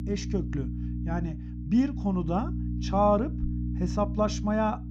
eş köklü yani bir konuda çağırıp hesaplaşmaya